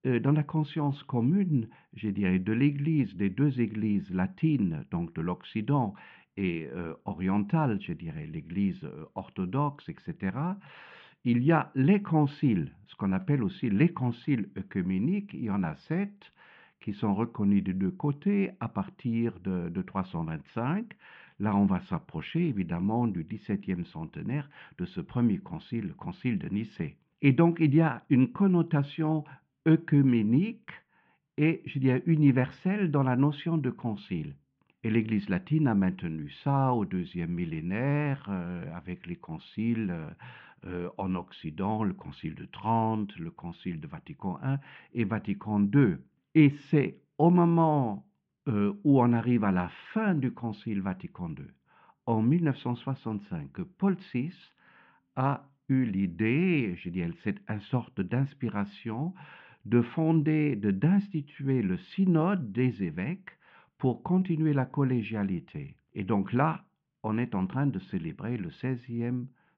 Dans la conscience commune, je dirais, de l'Église, des deux Églises latines, donc de l'Occident et euh, orientale, je dirais, l'Église orthodoxe, etc., il y a les conciles, ce qu'on appelle aussi les conciles œcuméniques. Il y en a sept qui sont reconnus de deux côtés à partir de, de 325. Là, on va s'approcher évidemment du 17e centenaire de ce premier concile, le concile de Nicée. Et donc, il y a une connotation œcuménique et je universel dans la notion de concile et l'Église latine a maintenu ça au deuxième millénaire euh, avec les conciles euh, en Occident le Concile de Trente le Concile de Vatican I et Vatican II et c'est au moment euh, où on arrive à la fin du Concile Vatican II en 1965 que Paul VI a eu l'idée je dis elle c'est une sorte d'inspiration de fonder, de, d'instituer le synode des évêques pour continuer la collégialité. Et donc là, on est en train de célébrer le 16e